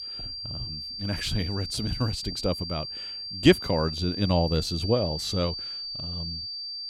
Um, and actually, I read some interesting stuff about gift cards in, in all this as well. So, um,